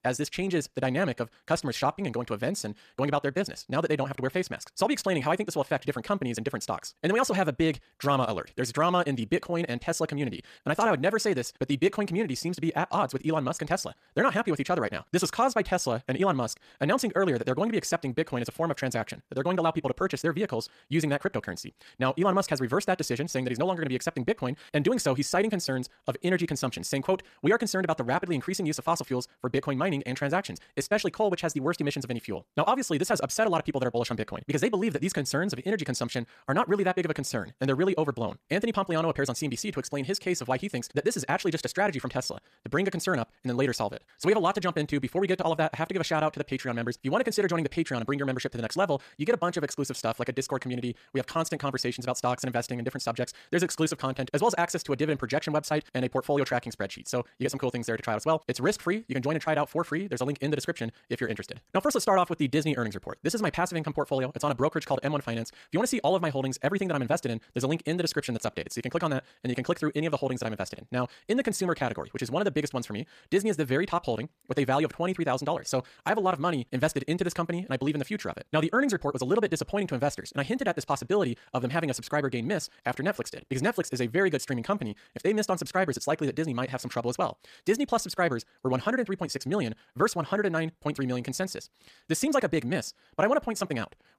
as this changes the dynamic of customers shopping and going to events and going about their business now that they don't have to wear face masks. So I'll be explaining how I think this will affect different companies and different stocks. And then we also have a big Drama alert. There's drama in the Bitcoin and Tesla community. And I thought I would never say this, but the Bitcoin community seems to be at odds with Elon Musk and Tesla. They're not happy with each other right now. This was caused by Tesla and Elon Musk announcing earlier that they're going to be accepting Bitcoin as a form of transaction, that they're going to allow people to purchase their vehicles using that cryptocurrency. Now, Elon Musk has reversed that decision, saying that he's no longer going to be accepting Bitcoin. And doing so, he's citing concerns of energy consumption saying quote we are concerned about the rapidly increasing use of fossil fuels for bitcoin mining and transactions especially coal which has the worst emissions of any fuel now obviously this has upset a lot of people that are bullish on bitcoin because they believe that these concerns of energy consumption are not really that big of a concern and they're really overblown anthony pompliano appears on cnbc to explain his case of why he thinks that this is actually just a strategy from tesla to bring a concern up and then later solve it So, we have a lot to jump into. Before we get to all of that, I have to give a shout out to the Patreon members. If you want to consider joining the Patreon and bring your membership to the next level, you get a bunch of exclusive stuff like a Discord community. We have constant conversations about stocks and investing and different subjects. There's exclusive content, as well as access to a dividend projection website and a portfolio tracking spreadsheet. So, you get some cool things there to try out as well. It's risk free. You can join and try it out for free. There's a link in the description if you're interested. Now, first, let's start off with the Disney earnings report. This is my passive income portfolio. It's on a brokerage called M1 Finance. If you want to see all of my holdings, everything that I'm invested in, there's a link in the description that's updated. So you can click on that and then you can click through any of the holdings that I'm invested in. Now, in the consumer category, which is one of the biggest ones for me, Disney is the very top holding. With a value of $23,000. So I have a lot of money invested into this company and I believe in the future of it. Now, the earnings report was a little bit disappointing to investors. And I hinted at this possibility of them having a subscriber gain miss after Netflix did. Because Netflix is a very good streaming company, if they missed on subscribers, it's likely that Disney might have some trouble as well. Disney Plus subscribers were 103.6 million versus 109.3 million consensus. This seems like a big miss, but I want to point something out.